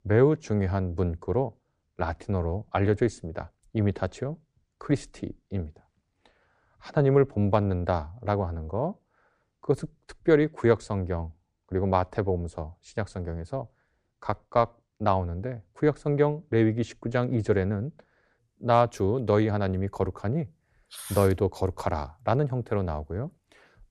매우 중요한 문구로 라틴어로 알려져 있습니다 이미다치오 크리스티입니다 하나님을 본받는다라고 하는 것 그것은 특별히 구역성경 그리고 마태복음서 신약성경에서 각각 나오는데 구역성경 레위기 19장 2절에는 나주 너희 하나님이 거룩하니 너희도 거룩하라 라는 형태로 나오고요